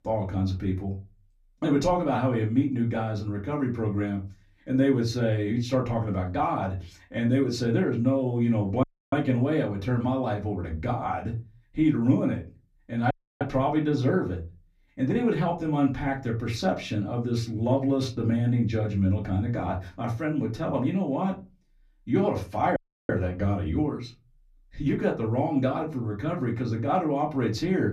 all kinds of people. And would talk about how he'd meet new guys in the recovery program and they would say, he'd start talking about God and they would say, there is no, you know, blanking way I would turn my life over to God. He'd ruin it. And I'd probably deserve it. And then he would help them unpack their perception of this loveless, demanding, judgmental kind of God. My friend would tell him, You know what? You ought to fire that God of yours. you got the wrong God for recovery because the God who operates here